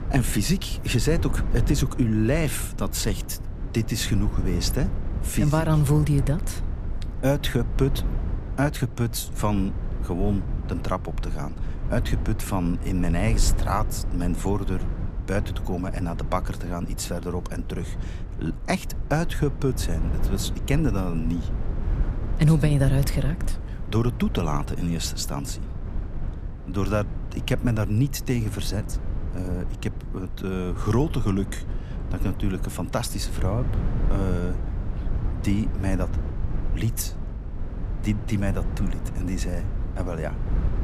En fysiek, je zei het, ook, het is ook je lijf dat zegt, dit is genoeg geweest. Hè? En waaraan voelde je dat? Uitgeput, uitgeput van gewoon de trap op te gaan. Uitgeput van in mijn eigen straat, mijn voordeur buiten te komen en naar de bakker te gaan, iets verderop en terug. Echt uitgeput zijn. Het was, ik kende dat niet. En hoe ben je daaruit geraakt? Door het toe te laten, in eerste instantie. Door daar, ik heb me daar niet tegen verzet. Uh, ik heb het uh, grote geluk dat ik natuurlijk een fantastische vrouw heb uh, die mij dat liet, die, die mij dat toeliet. En die zei, ah, wel, ja,